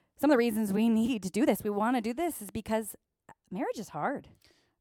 some of the reasons we need to do this, we want to do this, is because marriage is hard.